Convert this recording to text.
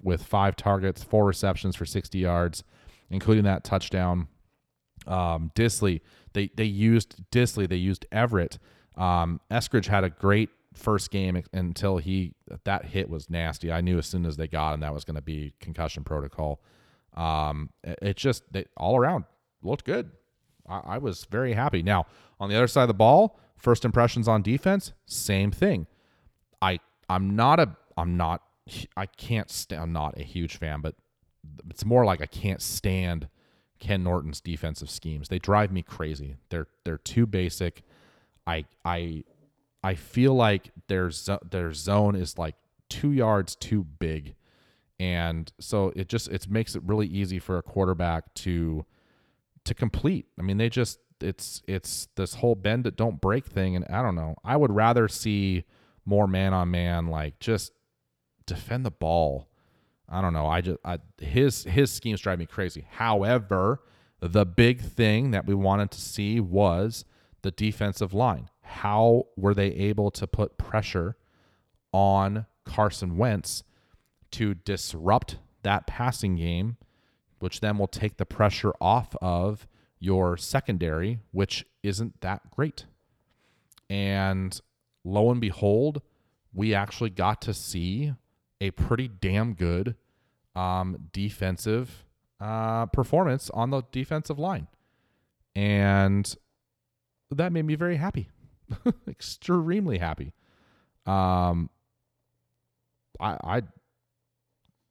with five targets four receptions for 60 yards including that touchdown um disley they, they used Disley, they used Everett. Um, Eskridge had a great first game until he that hit was nasty. I knew as soon as they got him that was going to be concussion protocol. Um, it just they all around looked good. I, I was very happy. Now, on the other side of the ball, first impressions on defense, same thing. I I'm not a I'm not I can't stand I'm not a huge fan, but it's more like I can't stand Ken Norton's defensive schemes—they drive me crazy. They're they're too basic. I I I feel like their zo- their zone is like two yards too big, and so it just it makes it really easy for a quarterback to to complete. I mean, they just it's it's this whole bend it don't break thing, and I don't know. I would rather see more man on man, like just defend the ball. I don't know. I just I, his his schemes drive me crazy. However, the big thing that we wanted to see was the defensive line. How were they able to put pressure on Carson Wentz to disrupt that passing game, which then will take the pressure off of your secondary, which isn't that great. And lo and behold, we actually got to see. A pretty damn good um, defensive uh, performance on the defensive line, and that made me very happy, extremely happy. Um, I,